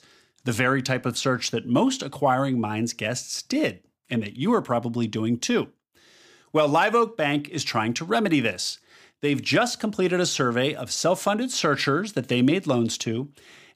the very type of search that most acquiring minds guests did and that you are probably doing too well live oak bank is trying to remedy this they've just completed a survey of self-funded searchers that they made loans to